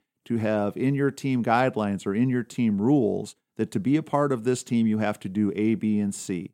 to have in your team guidelines or in your team rules that to be a part of this team you have to do a b and c